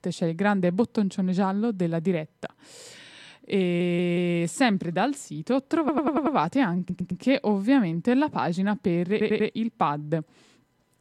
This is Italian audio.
cioè il grande bottoncione giallo della diretta. E sempre dal sito trovate anche ovviamente la pagina per il pad.